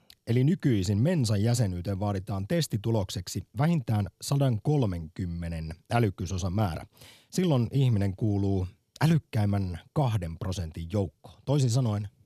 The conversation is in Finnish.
eli nykyisin Mensan jäsenyyteen vaaditaan testitulokseksi vähintään 130 älykkyysosan määrä. Silloin ihminen kuuluu älykkäimmän kahden prosentin joukkoon. Toisin sanoen